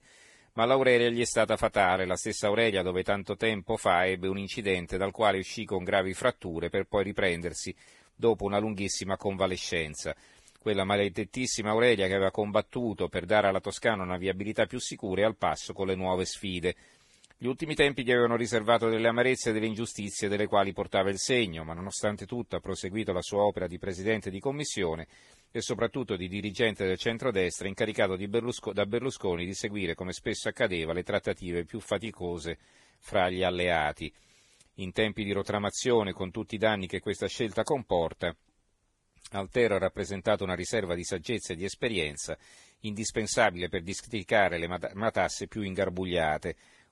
Ma l'Aurelia gli è stata fatale, la stessa Aurelia dove tanto tempo fa ebbe un incidente dal quale uscì con gravi fratture per poi riprendersi dopo una lunghissima convalescenza, quella maledettissima Aurelia che aveva combattuto per dare alla Toscana una viabilità più sicura e al passo con le nuove sfide. Gli ultimi tempi gli avevano riservato delle amarezze e delle ingiustizie delle quali portava il segno, ma nonostante tutto ha proseguito la sua opera di presidente di commissione e soprattutto di dirigente del centro destra incaricato di Berlusconi, da Berlusconi di seguire come spesso accadeva le trattative più faticose fra gli alleati. In tempi di rotramazione con tutti i danni che questa scelta comporta, Altero ha rappresentato una riserva di saggezza e di esperienza indispensabile per discriticare le matasse più ingarbugliate.